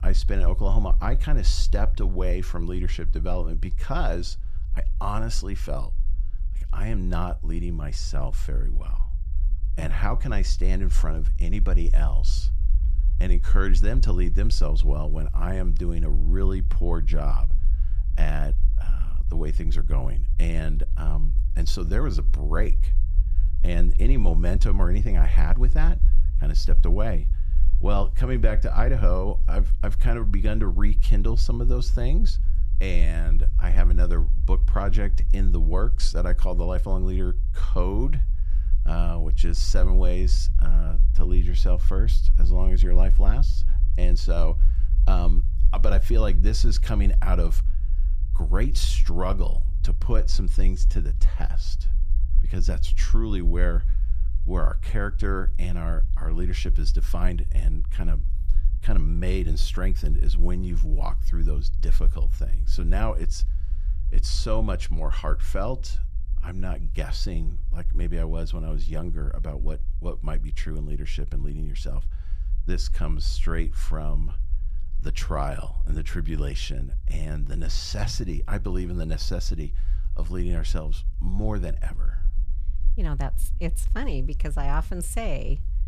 i spent in oklahoma i kind of stepped away from leadership development because i honestly felt like i am not leading myself very well and how can i stand in front of anybody else and encourage them to lead themselves well when i am doing a really poor job at uh, the way things are going, and um, and so there was a break, and any momentum or anything I had with that kind of stepped away. Well, coming back to Idaho, I've I've kind of begun to rekindle some of those things, and I have another book project in the works that I call the Lifelong Leader Code, uh, which is seven ways uh, to lead yourself first as long as your life lasts. And so, um, but I feel like this is coming out of. Great struggle to put some things to the test because that's truly where, where our character and our our leadership is defined and kind of kind of made and strengthened is when you've walked through those difficult things. So now it's it's so much more heartfelt. I'm not guessing like maybe I was when I was younger about what, what might be true in leadership and leading yourself. This comes straight from the trial and the tribulation and the necessity i believe in the necessity of leading ourselves more than ever. you know that's it's funny because i often say